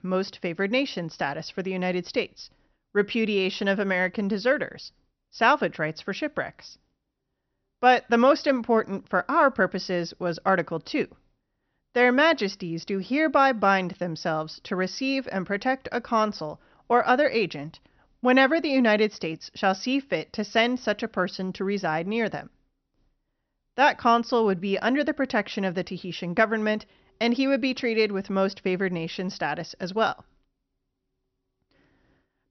most favored nation status for the United States, repudiation of American deserters, salvage rights for shipwrecks. But the most important for our purposes was Article 2. Their majesties do hereby bind themselves to receive and protect a consul or other agent Whenever the United States shall see fit to send such a person to reside near them, that consul would be under the protection of the Tahitian government, and he would be treated with most favored nation status as well.